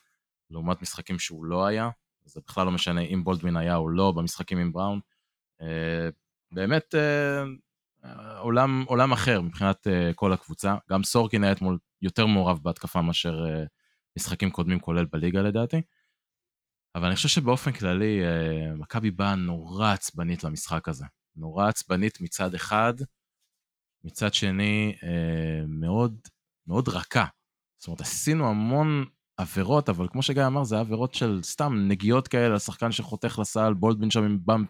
לעומת משחקים שהוא לא היה זה בכלל לא משנה אם בולדמן היה או לא במשחקים עם בראון באמת עולם עולם אחר מבחינת כל הקבוצה גם סורקין היה אתמול יותר מעורב בהתקפה מאשר משחקים קודמים כולל בליגה לדעתי אבל אני חושב שבאופן כללי מכבי באה נורא עצבנית למשחק הזה נורא עצבנית מצד אחד מצד שני, מאוד מאוד רכה. זאת אומרת, עשינו המון עבירות, אבל כמו שגיא אמר, זה עבירות של סתם נגיעות כאלה, שחקן שחותך לסל, בולדבין שם עם